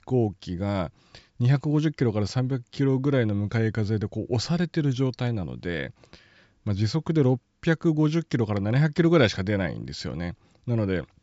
行機が250キロから300キロぐらいの向かい風でこう押されてる状態なので、まあ、時速で650キロから700キロぐらいしか出ないんですよねなので